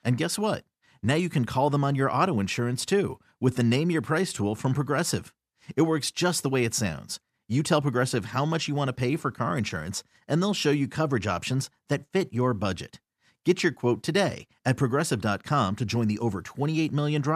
And guess what? Now you can call them on your auto insurance too with the Name Your Price tool from Progressive. It works just the way it sounds. You tell Progressive how much you want to pay for car insurance, and they'll show you coverage options that fit your budget. Get your quote today at progressive.com to join the over 28 million